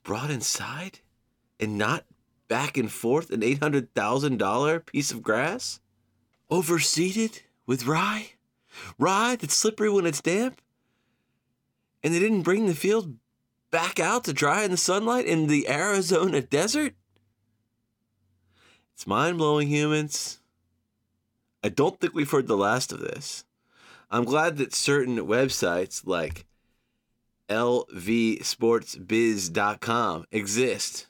brought inside and not back and forth, an $800,000 piece of grass overseeded with rye, rye that's slippery when it's damp, and they didn't bring the field back out to dry in the sunlight in the Arizona desert. It's mind blowing, humans. I don't think we've heard the last of this. I'm glad that certain websites like lvsportsbiz.com exist